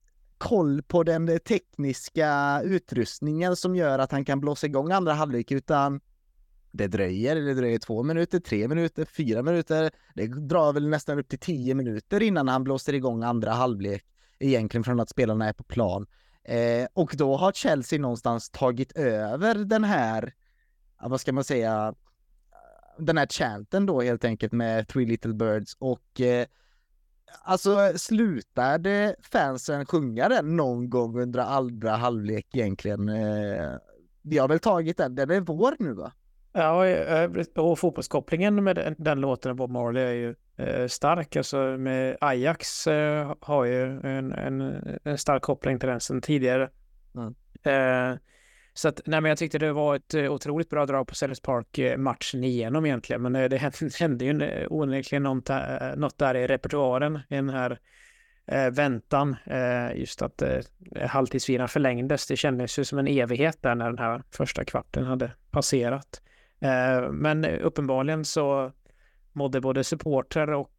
koll på den tekniska utrustningen som gör att han kan blåsa igång andra halvlek utan det dröjer, det dröjer två minuter, tre minuter, fyra minuter. Det drar väl nästan upp till tio minuter innan han blåser igång andra halvlek egentligen från att spelarna är på plan. Och då har Chelsea någonstans tagit över den här vad ska man säga, den här chanten då helt enkelt med Three little birds och eh, alltså slutade fansen sjunga den någon gång under andra halvlek egentligen. Eh, vi har väl tagit den, den är vår nu va? Ja, och, och fotbollskopplingen med den, den låten, med Bob Marley, är ju eh, stark. Alltså med Ajax eh, har ju en, en, en stark koppling till den sen tidigare. Mm. Eh, så att, jag tyckte det var ett otroligt bra drag på Sellers Park matchen igenom egentligen, men det hände ju onekligen något där i repertoaren, i den här väntan, just att halvtidsvilan förlängdes, det kändes ju som en evighet där när den här första kvarten hade passerat. Men uppenbarligen så mådde både supporter och